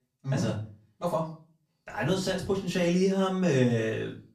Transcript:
mm. altså hvorfor der er noget salgspotentiale i ham.